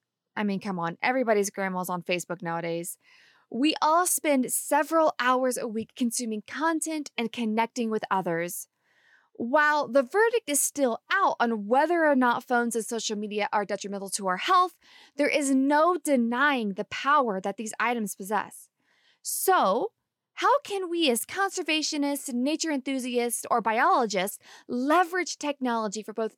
I mean, come on, everybody's grandma's on Facebook nowadays. We all spend several hours a week consuming content and connecting with others. While the verdict is still out on whether or not phones and social media are detrimental to our health, there is no denying the power that these items possess. So, how can we as conservationists, nature enthusiasts, or biologists leverage technology for both